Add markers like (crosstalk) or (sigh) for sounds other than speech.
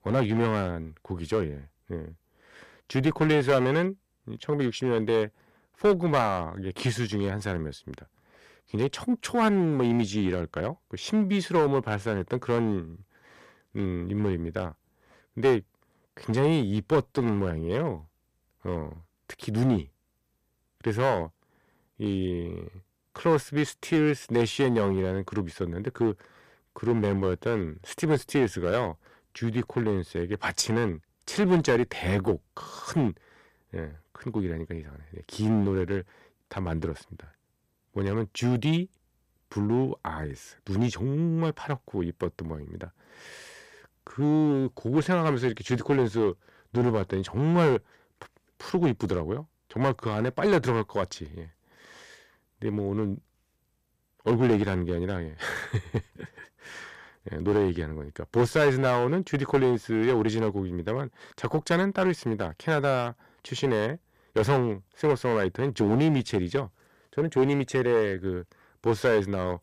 워낙 유명한 곡이죠. 예. 예. Judy Collins하면은 1960년대 포그마의 기수 중에한 사람이었습니다. 굉장히 청초한 뭐 이미지랄까요? 그 신비스러움을 발산했던 그런 음, 인물입니다. 그런데 굉장히 이뻤던 모양이에요. 어, 특히 눈이. 그래서 이 클로스비 스틸스 내시앤 영이라는 그룹 이 있었는데 그 그룹 멤버였던 스티븐 스틸스가요. 스티븐 주디 콜린스에게 바치는 7 분짜리 대곡 큰 예, 큰 곡이라니까 이상하네 긴 노래를 다 만들었습니다. 뭐냐면 주디 블루 아이스 눈이 정말 파랗고 예뻤던 모양입니다. 그 곡을 생각하면서 이렇게 주디콜린스 눈을 봤더니 정말 푸르고 예쁘더라고요 정말 그 안에 빨려 들어갈 것 같이. 예. 근데 뭐 오늘 얼굴 얘기를 하는 게 아니라 예. (laughs) 예, 노래 얘기하는 거니까. 보스아이즈 나오는 주디콜린스의 오리지널 곡입니다만 작곡자는 따로 있습니다. 캐나다. 출신의 여성 싱어성라이터인 조니 미첼이죠. 저는 조니 미첼의 그 보사이즈 나우